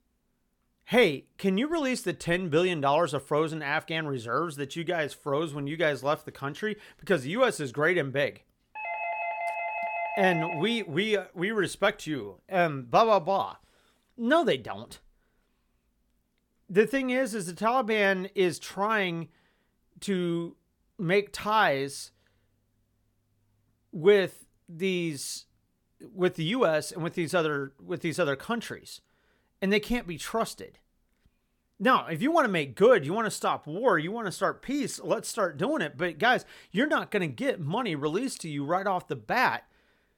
"Hey, can you release the ten billion dollars of frozen Afghan reserves that you guys froze when you guys left the country? Because the U.S. is great and big, and we we we respect you." And blah blah blah. No, they don't. The thing is, is the Taliban is trying to make ties with these with the US and with these other with these other countries and they can't be trusted now if you want to make good you want to stop war you want to start peace let's start doing it but guys you're not going to get money released to you right off the bat